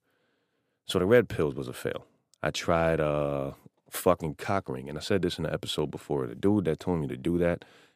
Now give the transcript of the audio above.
So the red pills was a fail. I tried uh fucking cockering. And I said this in an episode before. The dude that told me to do that